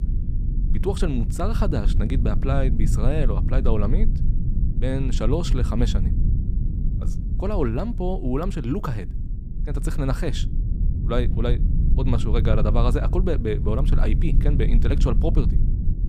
פיתוח של מוצר חדש, נגיד באפלייד בישראל או אפלייד העולמית, בין שלוש לחמש שנים. אז כל העולם פה הוא עולם של לוק ההד. כן, אתה צריך לנחש. אולי, אולי... עוד משהו רגע על הדבר הזה הכל ב- ב- בעולם של IP, כן, ב-intellectual property.